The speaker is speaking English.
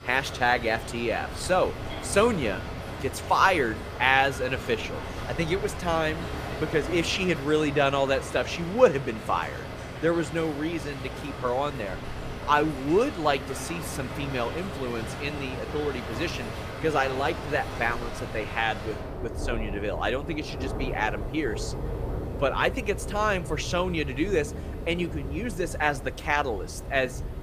Hashtag FTF. So Sonia gets fired as an official. I think it was time because if she had really done all that stuff, she would have been fired. There was no reason to keep her on there. I would like to see some female influence in the authority position because I liked that balance that they had with with Sonia Deville. I don't think it should just be Adam Pierce, but I think it's time for Sonia to do this. And you can use this as the catalyst, as